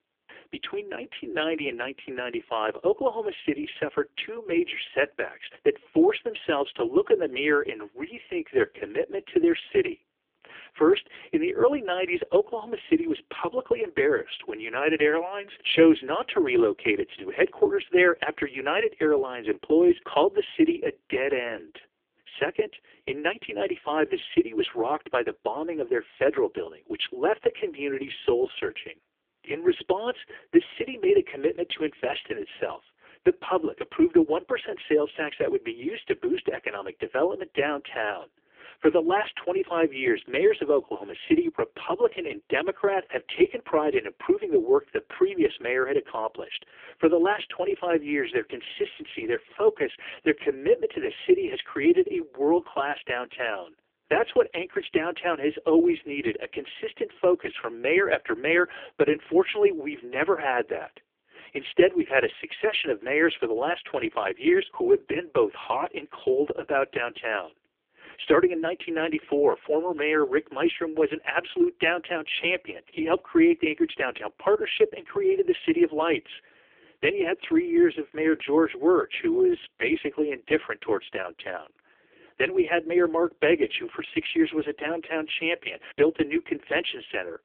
Between 1990 and 1995, Oklahoma City suffered two major setbacks that forced themselves to look in the mirror and rethink their commitment to their city. First, in the early 90s, Oklahoma City was publicly embarrassed when United Airlines chose not to relocate its new headquarters there after United Airlines employees called the city a dead end. Second, in 1995, the city was rocked by the bombing of their federal building, which left the community soul searching. In response, the city made a commitment to invest in itself. The public approved a 1% sales tax that would be used to boost economic development downtown. For the last 25 years, mayors of Oklahoma City, Republican and Democrat, have taken pride in improving the work the previous mayor had accomplished. For the last 25 years, their consistency, their focus, their commitment to the city has created a world-class downtown. That's what Anchorage Downtown has always needed, a consistent focus from mayor after mayor, but unfortunately, we've never had that. Instead, we've had a succession of mayors for the last 25 years who have been both hot and cold about downtown. Starting in 1994, former Mayor Rick Mistrom was an absolute downtown champion. He helped create the Anchorage Downtown Partnership and created the City of Lights. Then you had three years of Mayor George Wirch, who was basically indifferent towards downtown. Then we had Mayor Mark Begich, who for six years was a downtown champion, built a new convention center,